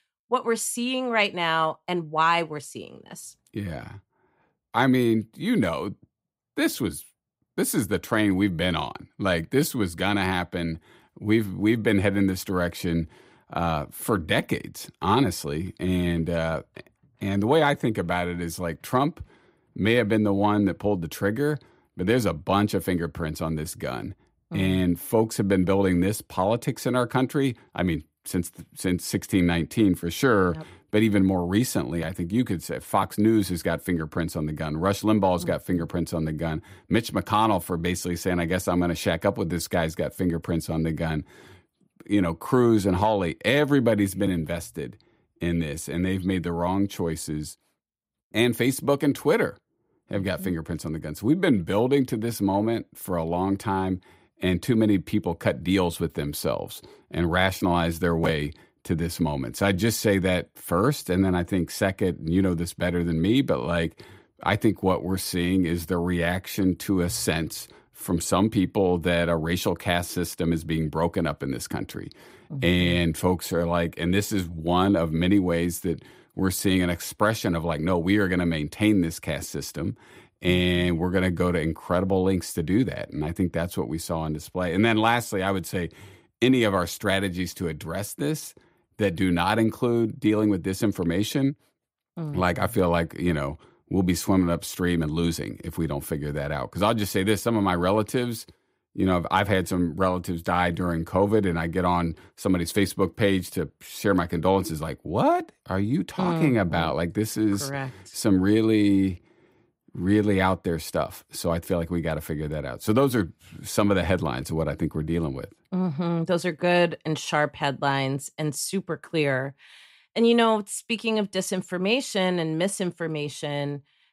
what we're seeing right now and why we're seeing this? Yeah. I mean, you know, this was this is the train we've been on. Like this was going to happen. We've we've been heading this direction uh for decades, honestly, and uh and the way I think about it is like Trump may have been the one that pulled the trigger, but there's a bunch of fingerprints on this gun. Okay. And folks have been building this politics in our country, I mean, since, since 1619 for sure. Yep. But even more recently, I think you could say Fox News has got fingerprints on the gun. Rush Limbaugh's okay. got fingerprints on the gun. Mitch McConnell, for basically saying, I guess I'm going to shack up with this guy, has got fingerprints on the gun. You know, Cruz and Hawley, everybody's been invested. In this, and they've made the wrong choices. And Facebook and Twitter have got mm-hmm. fingerprints on the guns. We've been building to this moment for a long time, and too many people cut deals with themselves and rationalize their way to this moment. So I just say that first. And then I think, second, you know this better than me, but like, I think what we're seeing is the reaction to a sense. From some people, that a racial caste system is being broken up in this country. Mm-hmm. And folks are like, and this is one of many ways that we're seeing an expression of like, no, we are going to maintain this caste system and we're going to go to incredible lengths to do that. And I think that's what we saw on display. And then lastly, I would say any of our strategies to address this that do not include dealing with disinformation, mm-hmm. like, I feel like, you know, We'll be swimming upstream and losing if we don't figure that out. Because I'll just say this some of my relatives, you know, I've, I've had some relatives die during COVID, and I get on somebody's Facebook page to share my condolences, like, what are you talking mm-hmm. about? Like, this is Correct. some really, really out there stuff. So I feel like we got to figure that out. So those are some of the headlines of what I think we're dealing with. Mm-hmm. Those are good and sharp headlines and super clear. And you know, speaking of disinformation and misinformation,